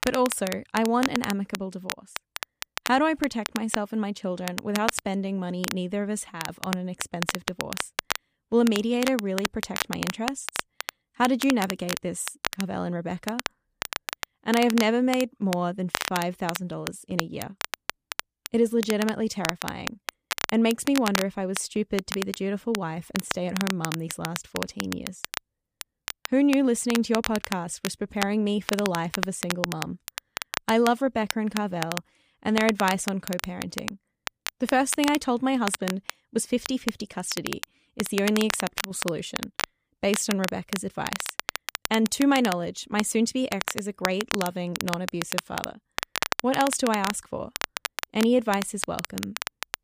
But also, I want an amicable divorce. How do I protect myself and my children without spending money neither of us have on an expensive divorce? Will a mediator really protect my interests? How did you navigate this, Carvel and Rebecca? And I have never made more than $5,000 in a year. It is legitimately terrifying and makes me wonder if I was stupid to be the dutiful wife and stay at home mom these last 14 years. Who knew listening to your podcast was preparing me for the life of a single mom? I love Rebecca and Carvel and their advice on co parenting. The first thing I told my husband was 50 50 custody is the only acceptable solution, based on Rebecca's advice. And to my knowledge, my soon to be ex is a great, loving, non abusive father. What else do I ask for? Any advice is welcome.